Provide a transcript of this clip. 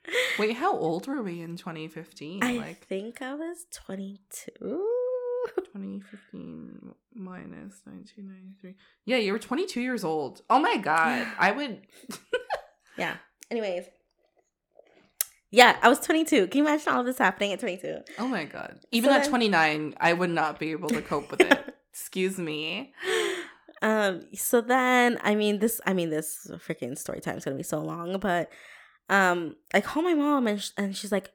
I was 22. 2015 minus 1993. Yeah, you were 22 years old. Oh my god. I would Yeah. Anyways. Yeah, I was 22. Can you imagine all of this happening at 22? Oh my god. Even so at I'm... 29, I would not be able to cope with it. Excuse me. Um. So then, I mean, this. I mean, this freaking story time is gonna be so long. But, um, I call my mom, and sh- and she's like,